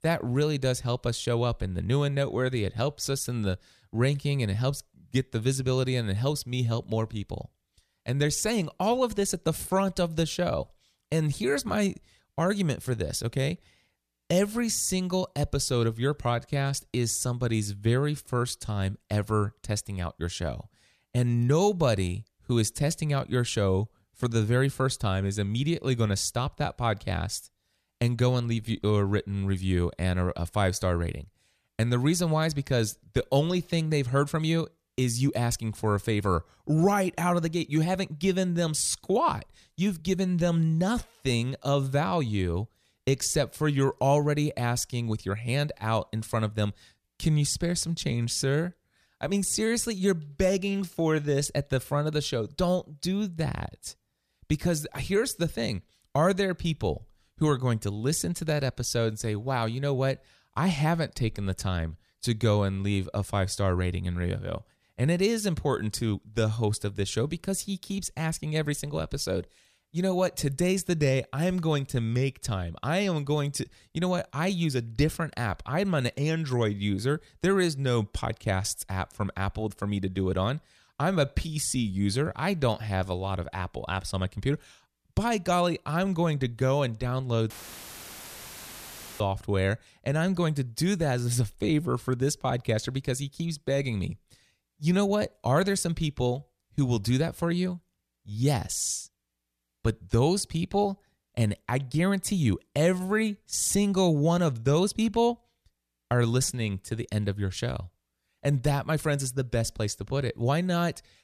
That really does help us show up in the new and noteworthy. It helps us in the ranking and it helps get the visibility and it helps me help more people. And they're saying all of this at the front of the show. And here's my argument for this, okay? Every single episode of your podcast is somebody's very first time ever testing out your show. And nobody who is testing out your show for the very first time is immediately going to stop that podcast and go and leave you a written review and a five-star rating. And the reason why is because the only thing they've heard from you is you asking for a favor right out of the gate. You haven't given them squat. You've given them nothing of value except for you're already asking with your hand out in front of them, "Can you spare some change, sir?" I mean, seriously, you're begging for this at the front of the show. Don't do that. Because here's the thing Are there people who are going to listen to that episode and say, wow, you know what? I haven't taken the time to go and leave a five star rating in Rioville. And it is important to the host of this show because he keeps asking every single episode. You know what? Today's the day I'm going to make time. I am going to, you know what? I use a different app. I'm an Android user. There is no podcasts app from Apple for me to do it on. I'm a PC user. I don't have a lot of Apple apps on my computer. By golly, I'm going to go and download software and I'm going to do that as a favor for this podcaster because he keeps begging me. You know what? Are there some people who will do that for you? Yes but those people and i guarantee you every single one of those people are listening to the end of your show and that my friends is the best place to put it why not